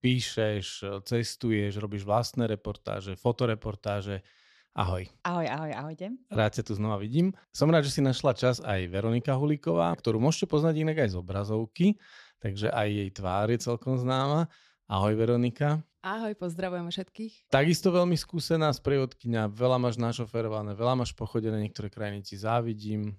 píšeš, cestuješ, robíš vlastné reportáže, fotoreportáže, Ahoj. Ahoj, ahoj, ahojte. Rád sa tu znova vidím. Som rád, že si našla čas aj Veronika Hulíková, ktorú môžete poznať inak aj z obrazovky, takže aj jej tvár je celkom známa. Ahoj Veronika. Ahoj, pozdravujem všetkých. Takisto veľmi skúsená z veľa máš našoferované, veľa máš pochodené, niektoré krajiny ti závidím.